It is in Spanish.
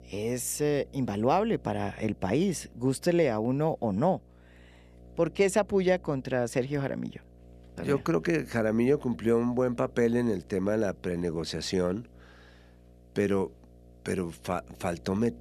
es eh, invaluable para el país, gústele a uno o no. ¿Por qué esa puya contra Sergio Jaramillo? También. Yo creo que Jaramillo cumplió un buen papel en el tema de la prenegociación, pero, pero fa- faltó